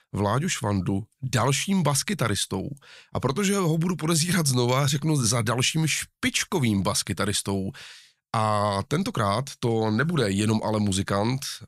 Vláďu Švandu, dalším baskytaristou. A protože ho budu podezírat znova, řeknu za dalším špičkovým baskytaristou. A tentokrát to nebude jenom ale muzikant,